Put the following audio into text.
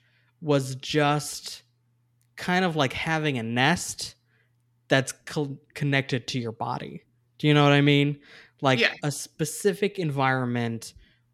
was just kind of like having a nest that's co- connected to your body. Do you know what I mean? Like yeah. a specific environment